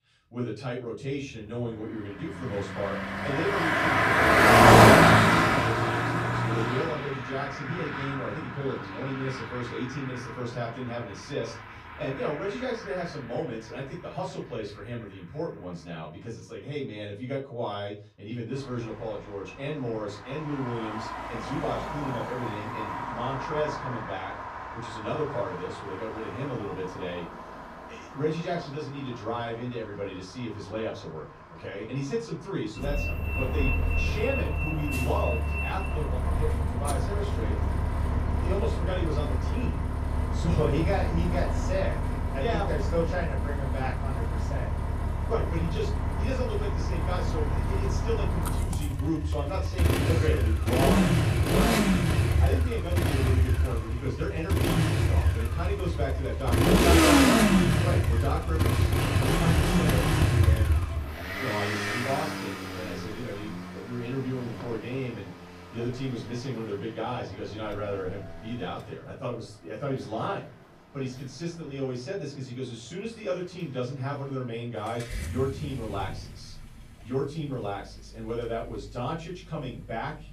with a tight rotation and knowing what you were going to do for the most part." And they've already changed their guard rotation a couple times in this, where they bailed on Reggie Jackson. He had a game where I think he played like 20 minutes the first, 18 minutes the first half, didn't have an assist. And you know, Reggie Jackson's going to have some moments, and I think the hustle plays for him are the important ones now because it's like, hey, man, if you got Kawhi and even this version of Paul george and morris and lou williams and zubach cleaning up everything and montrez coming back which is another part of this where they got rid of him a little bit today reggie jackson doesn't need to drive into everybody to see if his layups are working okay and he's hit some threes, so that's helped. but they sham who we loved after the tobias harris trade he almost forgot he was on the team so well, he got he got sick i yeah. think they're still trying to bring him back 100% Right, but he just—he doesn't look like the same guy. So it's still a confusing group. So I'm not saying you're necessarily Agreed. wrong, but I—I I think Van Gundy made a really good point where he goes, their energy is just off, and it kind of goes back to that Doc Rivers. That's why theory, I brought it up, right? Where Doc Rivers, the first time he said it, when, you know, I was in Boston and I said, you know, he, we were interviewing before a game and the other team was missing one of their big guys. He goes, you know, I'd rather him be out there, and I thought it was—I thought he was lying. But he's consistently always said this because he goes, As soon as the other team doesn't have one of their main guys, your team relaxes. Your team relaxes. And whether that was Doncic coming back